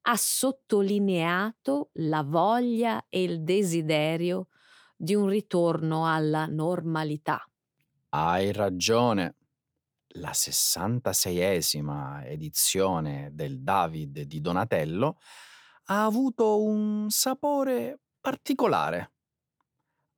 ha sottolineato la voglia e il desiderio di un ritorno alla normalità. Hai ragione! La 66esima edizione del David di Donatello. Ha avuto un sapore particolare.